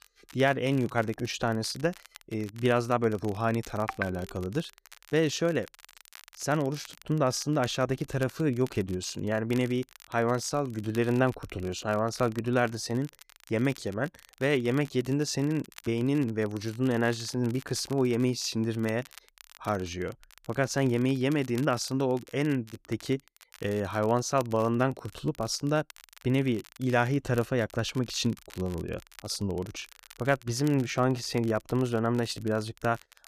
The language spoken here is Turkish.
Diğer en yukarıdaki üç tanesi de biraz daha böyle ruhani tarafla alakalıdır. Ve şöyle sen oruç tuttuğunda aslında aşağıdaki tarafı yok ediyorsun. Yani bir nevi hayvansal güdülerinden kurtuluyorsun. Hayvansal güdüler de senin yemek yemen ve yemek yediğinde senin beynin ve vücudun enerjisinin bir kısmı o yemeği sindirmeye harcıyor Fakat sen yemeği yemediğinde aslında o en dipteki e, hayvansal bağından kurtulup aslında bir nevi ilahi tarafa yaklaşmak için kullanılıyor aslında oruç. Fakat bizim şu anki seni yaptığımız dönemde işte birazcık daha